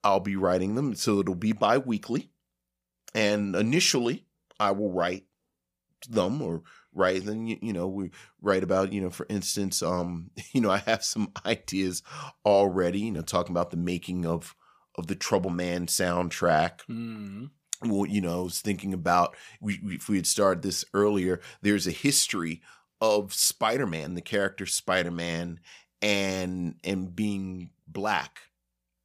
I'll be writing them. So it'll be bi weekly. And initially, I will write them or write them. You know, we write about, you know, for instance, um, you know, I have some ideas already, you know, talking about the making of of the Trouble Man soundtrack. Mm. Well, you know, I was thinking about we, we, if we had started this earlier, there's a history of Spider Man, the character Spider Man, and, and being black